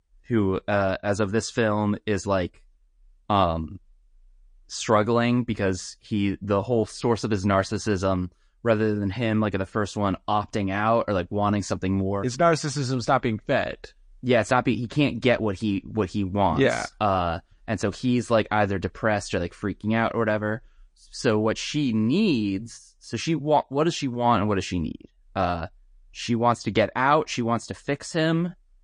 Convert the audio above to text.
who uh, as of this film is like um, struggling because he the whole source of his narcissism rather than him like the first one opting out or like wanting something more His narcissism stopping being fed yeah stop be- he can't get what he what he wants yeah. uh and so he's like either depressed or like freaking out or whatever so what she needs so she wa- what does she want and what does she need uh she wants to get out she wants to fix him